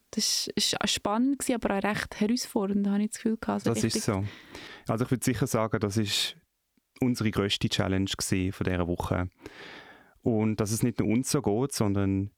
Das war spannend, gewesen, aber auch recht herausfordernd, habe ich das Gefühl also das ist so. Also ich würde sicher sagen, das war unsere größte Challenge von dieser Woche. Und dass es nicht nur uns so geht, sondern